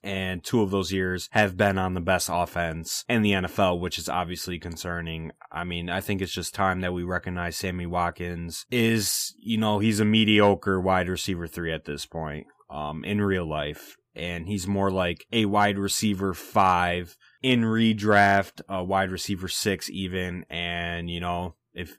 And two of those years have been on the best offense in the NFL, which is obviously concerning. I mean, I think it's just time that we recognize Sammy Watkins is, you know, he's a mediocre wide receiver three at this point um, in real life. And he's more like a wide receiver five in redraft a uh, wide receiver six even and you know if